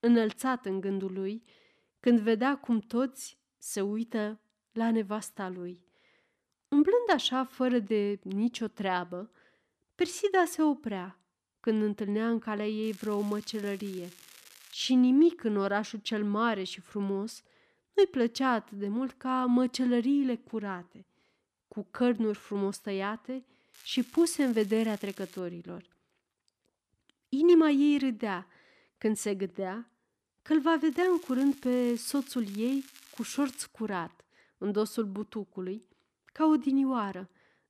înălțat în gândul lui, când vedea cum toți se uită la nevasta lui. Umblând așa, fără de nicio treabă, Persida se oprea când întâlnea în calea ei vreo măcelărie și nimic în orașul cel mare și frumos nu-i plăcea atât de mult ca măcelăriile curate, cu cărnuri frumos tăiate și puse în vederea trecătorilor. Inima ei râdea când se gâdea că-l va vedea în curând pe soțul ei cu șorț curat, în dosul butucului, ca o dinioară,